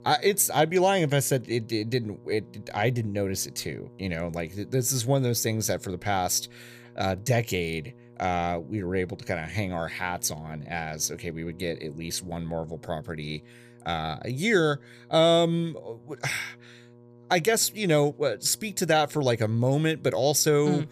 I it's I'd be lying if I said it, it didn't it, I didn't notice it too. You know, like this is one of those things that for the past uh, decade uh, we were able to kind of hang our hats on as okay we would get at least one Marvel property uh, a year. Um. I guess, you know, speak to that for like a moment, but also